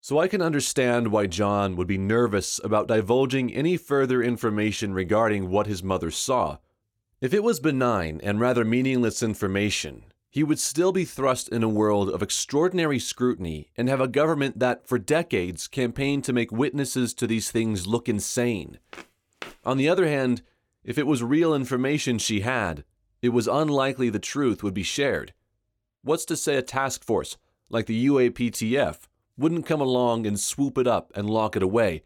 So I can understand why John would be nervous about divulging any further information regarding what his mother saw. If it was benign and rather meaningless information, he would still be thrust in a world of extraordinary scrutiny and have a government that, for decades, campaigned to make witnesses to these things look insane. On the other hand, if it was real information she had, it was unlikely the truth would be shared. What's to say a task force like the UAPTF wouldn't come along and swoop it up and lock it away,